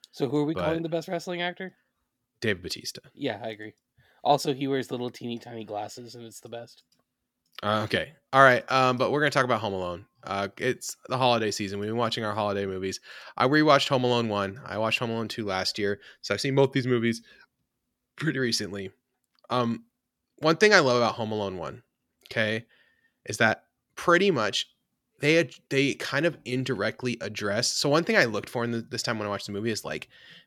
So, who are we but calling the best wrestling actor? Dave Batista. Yeah, I agree. Also, he wears little teeny tiny glasses, and it's the best. Uh, okay, all right, um, but we're gonna talk about Home Alone. Uh, it's the holiday season. We've been watching our holiday movies. I re-watched Home Alone one. I watched Home Alone two last year, so I've seen both these movies pretty recently. Um, one thing I love about Home Alone one, okay, is that pretty much they ad- they kind of indirectly address. So one thing I looked for in the- this time when I watched the movie is like,